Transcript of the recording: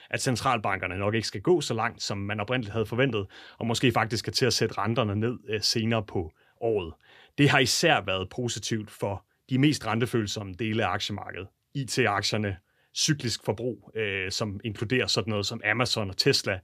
at centralbankerne nok ikke skal gå så langt, som man oprindeligt havde forventet, og måske faktisk skal til at sætte renterne ned senere på året. Det har især været positivt for de mest rentefølsomme dele af aktiemarkedet, IT-aktierne. Cyklisk forbrug, øh, som inkluderer sådan noget som Amazon og Tesla, øh,